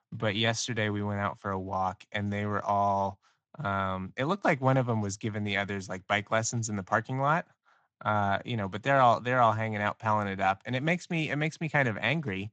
but yesterday we went out for a walk and they were all um it looked like one of them was giving the others like bike lessons in the parking lot uh you know but they're all they're all hanging out piling it up and it makes me it makes me kind of angry